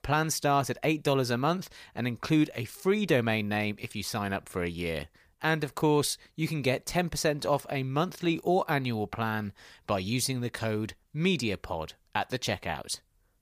Plan start at $8 a month and include a free domain name if you sign up for a year. And of course, you can get 10% off a monthly or annual plan by using the code MediaPod at the checkout.